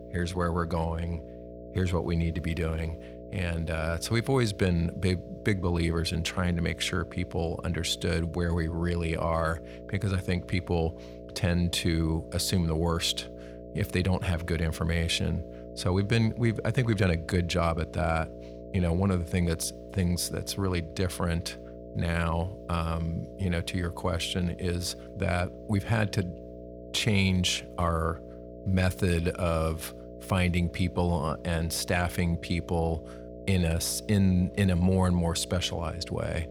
here's where we're going, here's what we need to be doing. And uh, so we've always been big, big believers in trying to make sure people understood where we really are, because I think people tend to assume the worst if they don't have good information. So we've been, we've, I think we've done a good job at that. You know, one of the thing that's, things that's really different now, um, you know, to your question, is that we've had to change our method of finding people and staffing people in a, in in a more and more specialized way.